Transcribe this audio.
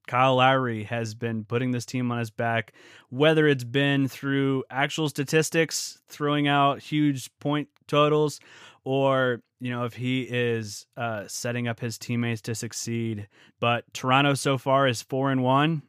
Kyle Lowry has been putting this team on his back. Whether it's been through actual statistics, throwing out huge point totals, or you know if he is uh, setting up his teammates to succeed. But Toronto so far is four and one